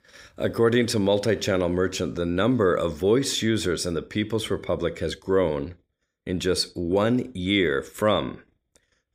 According to Multi Channel Merchant, the number of voice users in the People's Republic has grown in just one year from